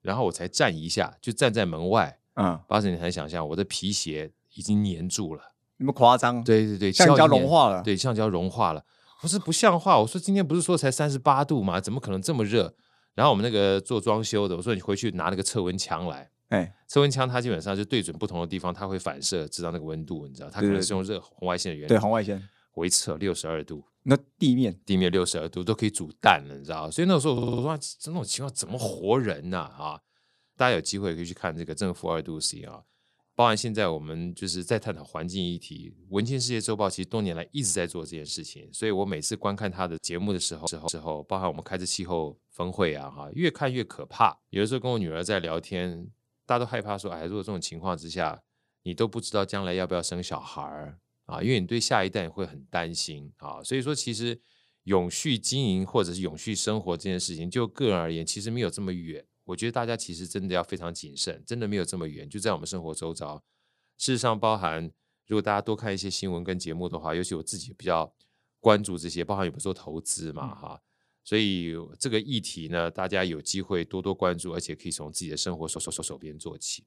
然后我才站一下，就站在门外，嗯，八十年代想象，我的皮鞋已经粘住了，你们夸张？对对对，橡胶融化了，对，橡胶融化了，不是不像话。我说今天不是说才三十八度吗？怎么可能这么热？然后我们那个做装修的，我说你回去拿那个测温枪来，哎、测温枪它基本上就对准不同的地方，它会反射，知道那个温度，你知道，它可能是用热红外线的原理，对,对红外线，回测六十二度，那地面地面六十二度都可以煮蛋了，你知道，所以那个时候我说，这种情况怎么活人呢、啊？啊、哦，大家有机会可以去看这个正负二度 C 啊、哦。包含现在我们就是在探讨环境议题，《文茜世界周报》其实多年来一直在做这件事情，所以我每次观看他的节目的时候，包含我们开着气候峰会啊，哈，越看越可怕。有的时候跟我女儿在聊天，大家都害怕说，哎，如果这种情况之下，你都不知道将来要不要生小孩啊，因为你对下一代会很担心啊。所以说，其实永续经营或者是永续生活这件事情，就个人而言，其实没有这么远。我觉得大家其实真的要非常谨慎，真的没有这么远，就在我们生活周遭。事实上，包含如果大家多看一些新闻跟节目的话，尤其我自己比较关注这些，包含也不做投资嘛、嗯，哈，所以这个议题呢，大家有机会多多关注，而且可以从自己的生活手边做起